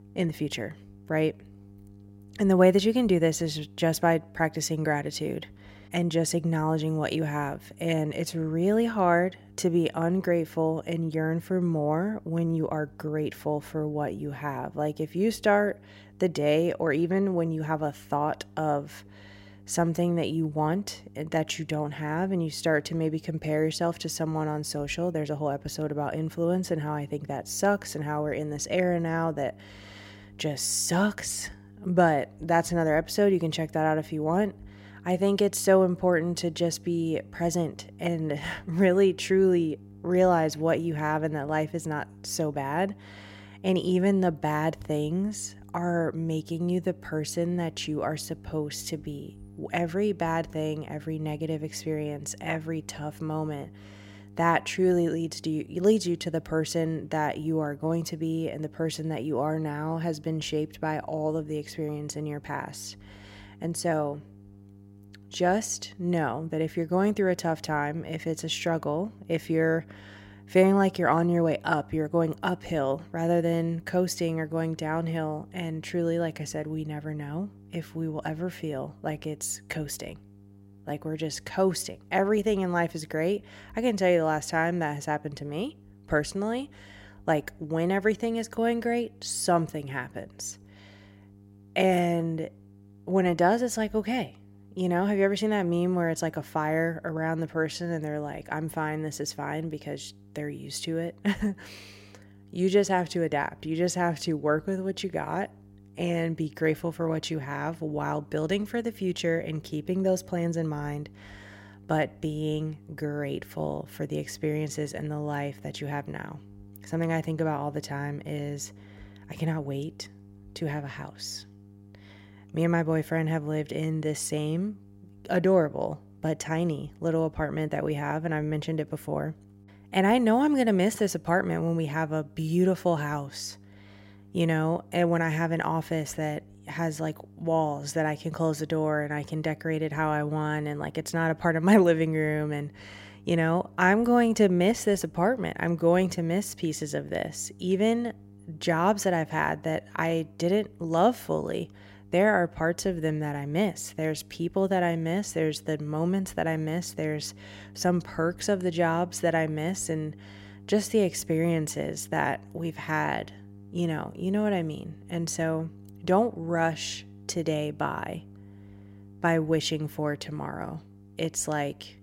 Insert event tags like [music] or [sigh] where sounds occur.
in the future, right? And the way that you can do this is just by practicing gratitude and just acknowledging what you have and it's really hard to be ungrateful and yearn for more when you are grateful for what you have like if you start the day or even when you have a thought of something that you want and that you don't have and you start to maybe compare yourself to someone on social there's a whole episode about influence and how i think that sucks and how we're in this era now that just sucks but that's another episode you can check that out if you want I think it's so important to just be present and really, truly realize what you have, and that life is not so bad. And even the bad things are making you the person that you are supposed to be. Every bad thing, every negative experience, every tough moment that truly leads you leads you to the person that you are going to be, and the person that you are now has been shaped by all of the experience in your past. And so. Just know that if you're going through a tough time, if it's a struggle, if you're feeling like you're on your way up, you're going uphill rather than coasting or going downhill. And truly, like I said, we never know if we will ever feel like it's coasting, like we're just coasting. Everything in life is great. I can tell you the last time that has happened to me personally, like when everything is going great, something happens. And when it does, it's like, okay. You know, have you ever seen that meme where it's like a fire around the person and they're like, I'm fine, this is fine because they're used to it? [laughs] you just have to adapt. You just have to work with what you got and be grateful for what you have while building for the future and keeping those plans in mind, but being grateful for the experiences and the life that you have now. Something I think about all the time is I cannot wait to have a house. Me and my boyfriend have lived in this same adorable but tiny little apartment that we have. And I've mentioned it before. And I know I'm going to miss this apartment when we have a beautiful house, you know, and when I have an office that has like walls that I can close the door and I can decorate it how I want and like it's not a part of my living room. And, you know, I'm going to miss this apartment. I'm going to miss pieces of this, even jobs that I've had that I didn't love fully there are parts of them that i miss. there's people that i miss. there's the moments that i miss. there's some perks of the jobs that i miss. and just the experiences that we've had, you know, you know what i mean. and so don't rush today by by wishing for tomorrow. it's like